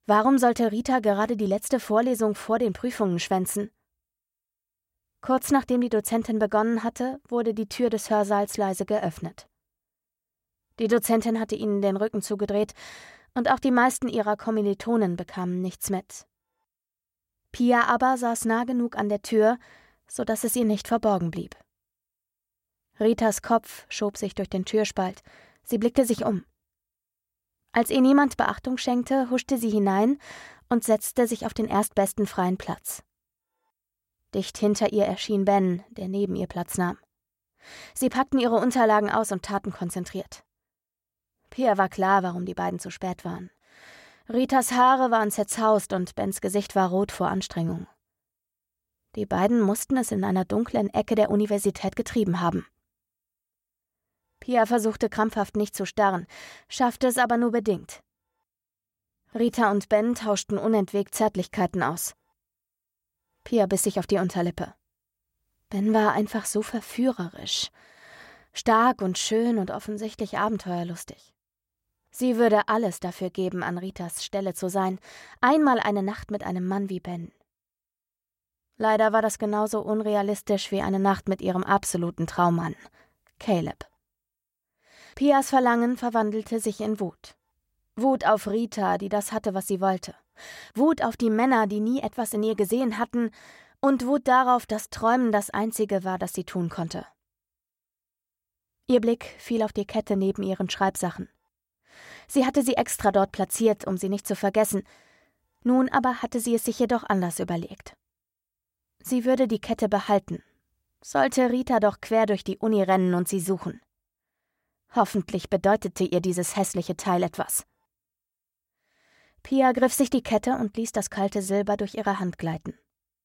Warum sollte Rita gerade die letzte Vorlesung vor den Prüfungen schwänzen? Kurz nachdem die Dozentin begonnen hatte, wurde die Tür des Hörsaals leise geöffnet. Die Dozentin hatte ihnen den Rücken zugedreht und auch die meisten ihrer Kommilitonen bekamen nichts mit. Pia aber saß nah genug an der Tür, so dass es ihr nicht verborgen blieb. Ritas Kopf schob sich durch den Türspalt. Sie blickte sich um. Als ihr niemand Beachtung schenkte, huschte sie hinein und setzte sich auf den erstbesten freien Platz. Dicht hinter ihr erschien Ben, der neben ihr Platz nahm. Sie packten ihre Unterlagen aus und taten konzentriert. Pierre war klar, warum die beiden zu spät waren. Ritas Haare waren zerzaust und Bens Gesicht war rot vor Anstrengung. Die beiden mussten es in einer dunklen Ecke der Universität getrieben haben pia versuchte krampfhaft nicht zu starren, schaffte es aber nur bedingt. rita und ben tauschten unentwegt zärtlichkeiten aus. pia biss sich auf die unterlippe. ben war einfach so verführerisch, stark und schön und offensichtlich abenteuerlustig. sie würde alles dafür geben, an ritas stelle zu sein, einmal eine nacht mit einem mann wie ben. leider war das genauso unrealistisch wie eine nacht mit ihrem absoluten traummann, caleb. Pias Verlangen verwandelte sich in Wut. Wut auf Rita, die das hatte, was sie wollte. Wut auf die Männer, die nie etwas in ihr gesehen hatten, und Wut darauf, dass Träumen das Einzige war, das sie tun konnte. Ihr Blick fiel auf die Kette neben ihren Schreibsachen. Sie hatte sie extra dort platziert, um sie nicht zu vergessen. Nun aber hatte sie es sich jedoch anders überlegt. Sie würde die Kette behalten. Sollte Rita doch quer durch die Uni rennen und sie suchen. Hoffentlich bedeutete ihr dieses hässliche Teil etwas. Pia griff sich die Kette und ließ das kalte Silber durch ihre Hand gleiten.